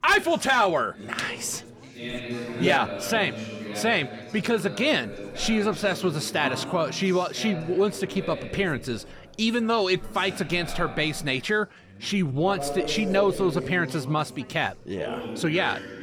Eiffel Tower. Nice. Yeah. yeah, same. Same. Because again, she's obsessed with the status quo. She she wants to keep up appearances. Even though it fights against her base nature, she wants to she knows those appearances must be kept. Yeah. So yeah,